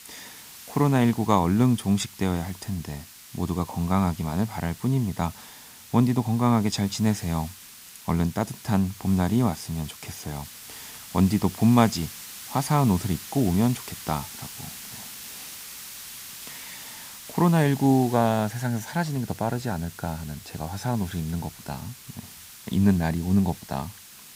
코로나 19가 얼른 종식되어야 할 텐데 모두가 건강하기만을 바랄 뿐입니다. 원디도 건강하게 잘 지내세요. 얼른 따뜻한 봄날이 왔으면 좋겠어요. 원디도 봄맞이. 화사한 옷을 입고 오면 좋겠다. 라고, 네. 코로나19가 세상에서 사라지는 게더 빠르지 않을까 하는 제가 화사한 옷을 입는 것보다, 네. 입는 날이 오는 것보다.